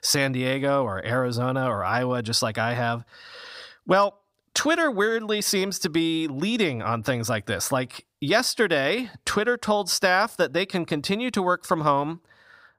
San Diego or Arizona or Iowa, just like I have. Well, Twitter weirdly seems to be leading on things like this. Like yesterday, Twitter told staff that they can continue to work from home